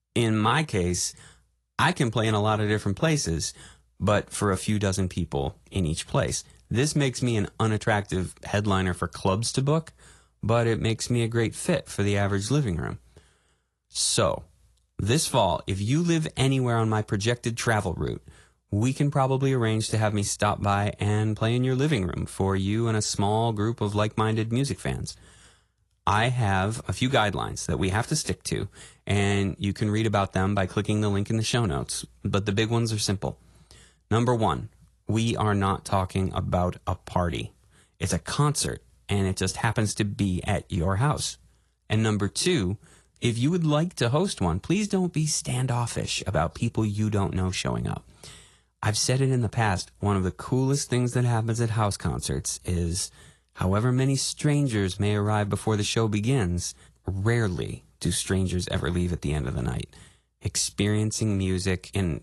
In my case, I can play in a lot of different places, but for a few dozen people in each place. This makes me an unattractive headliner for clubs to book, but it makes me a great fit for the average living room. So, this fall, if you live anywhere on my projected travel route, we can probably arrange to have me stop by and play in your living room for you and a small group of like minded music fans. I have a few guidelines that we have to stick to, and you can read about them by clicking the link in the show notes. But the big ones are simple. Number one, we are not talking about a party, it's a concert, and it just happens to be at your house. And number two, if you would like to host one, please don't be standoffish about people you don't know showing up. I've said it in the past, one of the coolest things that happens at house concerts is however many strangers may arrive before the show begins, rarely do strangers ever leave at the end of the night. Experiencing music in